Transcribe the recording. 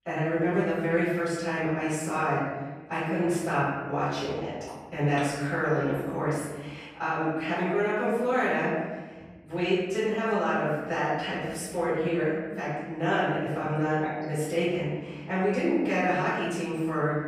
And I remember the very first time I saw it, I couldn't stop watching it. And that's curling, of course. Um, having grown up in Florida, we didn't have a lot of that type of sport here. In fact, none, if I'm not right. mistaken. And we didn't get a hockey team for